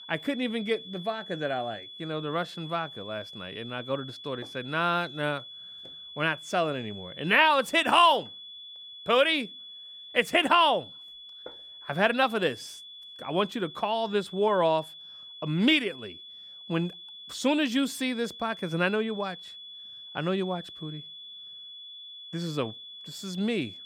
I couldn't even get the vodka that I like, you know, the Russian vodka last night. And I go to the store. They said, "Nah, nah, we're not selling anymore." And now it's hit home, Pootie. It's hit home. I've had enough of this. I want you to call this war off immediately. When, soon as you see this podcast, and I know you watch, I know you watch, Pootie. This is a this is me